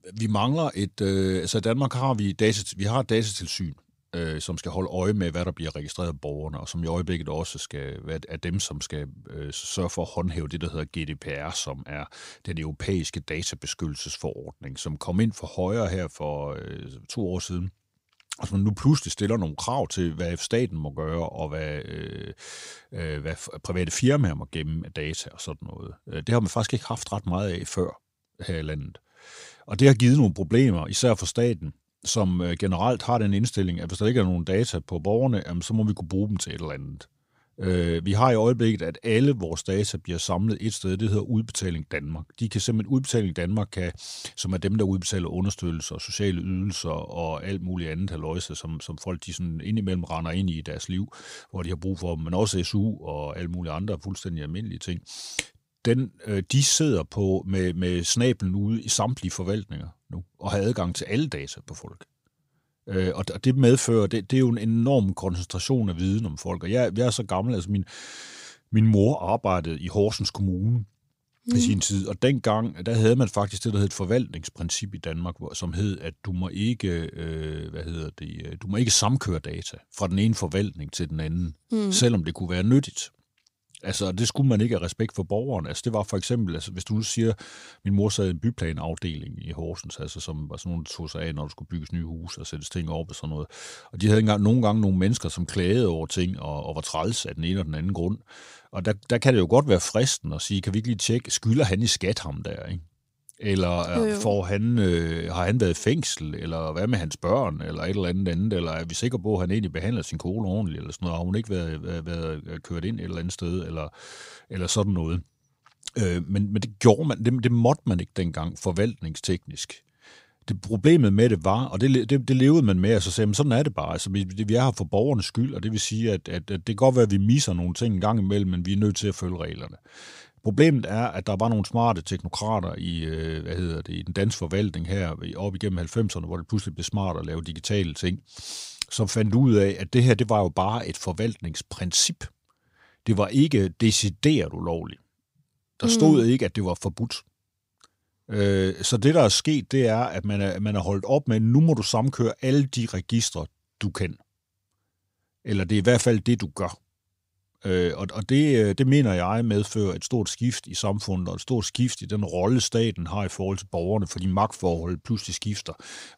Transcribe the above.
Vi mangler et, øh... altså Danmark har vi data... vi har et datatilsyn, øh, som skal holde øje med, hvad der bliver registreret af borgerne, og som i øjeblikket også skal, hvad er at dem, som skal øh, sørge for at håndhæve det, der hedder GDPR, som er den europæiske databeskyttelsesforordning, som kom ind for højre her for øh, to år siden. Altså man nu pludselig stiller nogle krav til, hvad staten må gøre, og hvad, øh, øh, hvad private firmaer må gemme af data og sådan noget. Det har man faktisk ikke haft ret meget af før her i landet. Og det har givet nogle problemer, især for staten, som øh, generelt har den indstilling, at hvis der ikke er nogen data på borgerne, jamen, så må vi kunne bruge dem til et eller andet vi har i øjeblikket, at alle vores data bliver samlet et sted, det hedder Udbetaling Danmark. De kan simpelthen, Udbetaling Danmark kan, som er dem, der udbetaler understøttelser, og sociale ydelser og alt muligt andet her som, folk de sådan indimellem render ind i i deres liv, hvor de har brug for dem, men også SU og alt muligt andre fuldstændig almindelige ting. Den, de sidder på med, med snablen ude i samtlige forvaltninger nu og har adgang til alle data på folk. Og det medfører, det, det er jo en enorm koncentration af viden om folk, og jeg, jeg er så gammel, altså min, min mor arbejdede i Horsens Kommune på mm. sin tid, og dengang, der havde man faktisk det, der hed et forvaltningsprincip i Danmark, som hed, at du må ikke, øh, hvad hedder det, du må ikke samkøre data fra den ene forvaltning til den anden, mm. selvom det kunne være nyttigt. Altså, det skulle man ikke have respekt for borgerne. Altså, det var for eksempel, altså, hvis du nu siger, min mor sad i en byplanafdeling i Horsens, altså, som var sådan der tog sig af, når der skulle bygges nye huse og sættes ting op og sådan noget. Og de havde engang, nogle gange nogle mennesker, som klagede over ting og, og var træls af den ene eller den anden grund. Og der, der kan det jo godt være fristen at sige, kan vi ikke lige tjekke, skylder han i skat ham der, ikke? Eller får han, øh, har han været i fængsel, eller hvad med hans børn, eller et eller andet, andet eller er vi sikre på, at han egentlig behandler sin kone ordentligt, eller sådan, noget. har hun ikke været, været kørt ind et eller andet sted, eller, eller sådan noget. Øh, men, men det gjorde man, det, det måtte man ikke dengang, forvaltningsteknisk. Det problemet med det var, og det, det, det levede man med, at altså, så sagde, sådan er det bare, altså, vi, vi er her for borgernes skyld, og det vil sige, at, at, at det kan godt være, at vi miser nogle ting en gang imellem, men vi er nødt til at følge reglerne. Problemet er, at der var nogle smarte teknokrater i, hvad hedder det, i den danske forvaltning her op igennem 90'erne, hvor det pludselig blev smart at lave digitale ting, som fandt ud af, at det her det var jo bare et forvaltningsprincip. Det var ikke decideret ulovligt. Der stod mm. ikke, at det var forbudt. Så det, der er sket, det er, at man er, man holdt op med, at nu må du samkøre alle de registre, du kan. Eller det er i hvert fald det, du gør. Og det, det, mener jeg medfører et stort skift i samfundet, og et stort skift i den rolle, staten har i forhold til borgerne, fordi magtforholdet pludselig skifter.